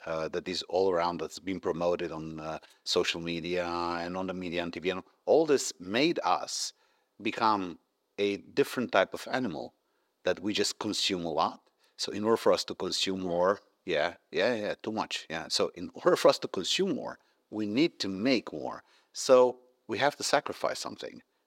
that is all around that's been promoted on uh, social media and on the media and TV, and all, all this made us become a different type of animal that we just consume a lot. So, in order for us to consume more, yeah, yeah, yeah, too much. yeah. So, in order for us to consume more, we need to make more. So, we have to sacrifice something.